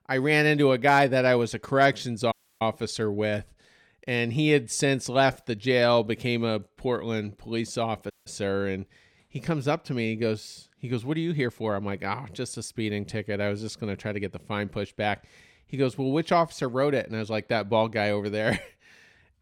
I ran into a guy that I was a corrections officer with. And he had since left the jail, became a Portland police officer. And he comes up to me, he goes, he goes, What are you here for? I'm like, oh, just a speeding ticket. I was just gonna try to get the fine push back. He goes, Well, which officer wrote it? And I was like, That bald guy over there.